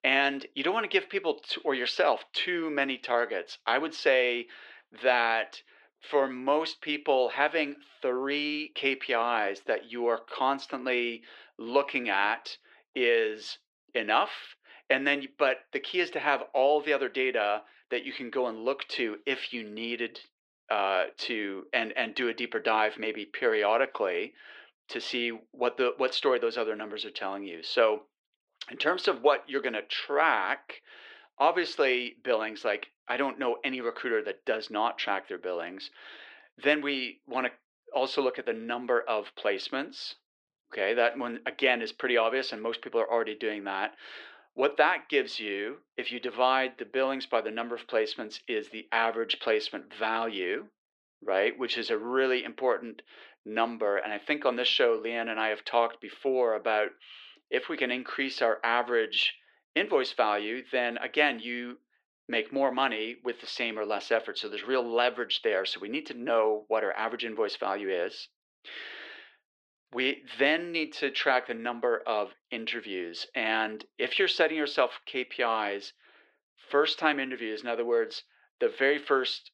and you don't want to give people to, or yourself too many targets i would say that for most people having three KPIs that you are constantly looking at is enough and then but the key is to have all the other data that you can go and look to if you needed uh to and and do a deeper dive maybe periodically to see what the what story those other numbers are telling you so in terms of what you're going to track Obviously, billings, like I don't know any recruiter that does not track their billings. Then we want to also look at the number of placements. Okay, that one again is pretty obvious, and most people are already doing that. What that gives you, if you divide the billings by the number of placements, is the average placement value, right? Which is a really important number. And I think on this show, Leanne and I have talked before about if we can increase our average. Invoice value, then again, you make more money with the same or less effort. So there's real leverage there. So we need to know what our average invoice value is. We then need to track the number of interviews. And if you're setting yourself KPIs, first time interviews, in other words, the very first